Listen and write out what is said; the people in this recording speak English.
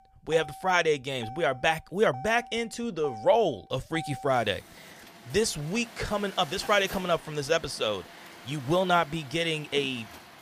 we have the Friday games. We are back. We are back into the role of Freaky Friday. This week coming up, this Friday coming up from this episode. You will not be getting a